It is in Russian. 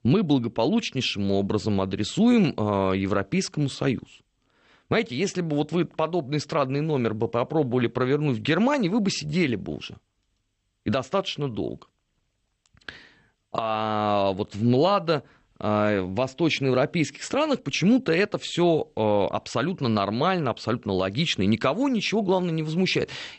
мы благополучнейшим образом адресуем Европейскому Союзу. Знаете, если бы вот вы подобный эстрадный номер бы попробовали провернуть в Германии, вы бы сидели бы уже. И достаточно долго. А вот в МЛАДО, в восточноевропейских странах почему-то это все абсолютно нормально, абсолютно логично, и никого ничего, главное, не возмущает.